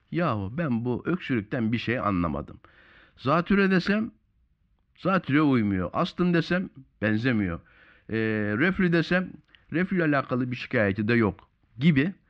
Ya ben bu öksürükten bir şey anlamadım. Zatüre desem zatüre uymuyor. Astım desem benzemiyor. E, reflü desem reflü ile alakalı bir şikayeti de yok gibi